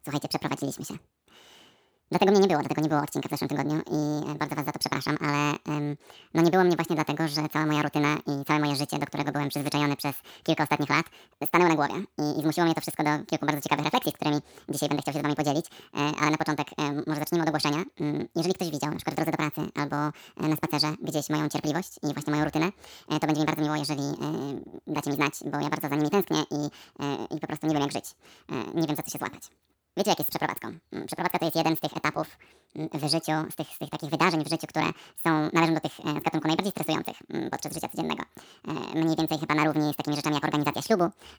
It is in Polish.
Słuchajcie, przeprowadziliśmy się. Dlatego mnie nie było, dlatego nie było odcinka w zeszłym tygodniu, i bardzo Was za to przepraszam, ale ym, no nie było mnie właśnie dlatego, że cała moja rutyna i całe moje życie, do którego byłem przyzwyczajony przez kilka ostatnich lat, stanęło na głowie. I, I zmusiło mnie to wszystko do kilku bardzo ciekawych refleksji, z którymi dzisiaj będę chciał się z Wami podzielić, ale na początek może zacznijmy od ogłoszenia. Jeżeli ktoś widział, na przykład w drodze do pracy, albo na spacerze, gdzieś moją cierpliwość i właśnie moją rutynę, to będzie mi bardzo miło, jeżeli dacie mi znać, bo ja bardzo za nimi tęsknię i, i po prostu nie wiem, jak żyć, nie wiem, za co się złapać. Wiecie, jak jest z przeprowadzką? Przeprowadzka to jest jeden z tych etapów w życiu, z tych, z tych takich wydarzeń w życiu, które są, należą do tych z gatunku najbardziej stresujących podczas życia codziennego. Mniej więcej chyba na równi z takimi rzeczami, jak organizacja ślubu,